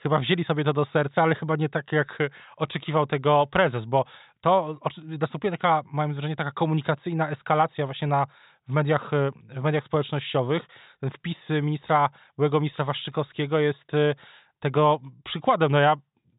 chyba wzięli sobie to do serca, ale chyba nie tak, jak oczekiwał tego prezes, bo to o, nastąpiła taka, mam wrażenie, taka komunikacyjna eskalacja, właśnie na, w, mediach, w mediach społecznościowych. Ten wpis ministra, byłego ministra Waszczykowskiego jest. Y, tego przykładem, no ja